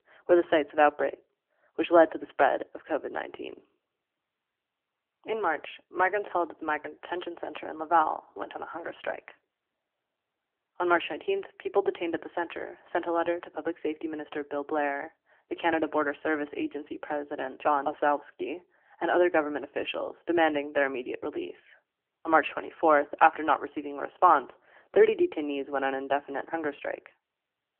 were the sites of outbreak, which led to the spread of COVID nineteen. In March, migrants held at the Migrant Detention Center in Laval went on a hunger strike. On March 19th, people detained at the center sent a letter to Public Safety Minister Bill Blair, the Canada Border Service Agency President John Osowski, and other government officials demanding their immediate release. On March 24th, after not receiving a response, 30 detainees went on an indefinite hunger strike.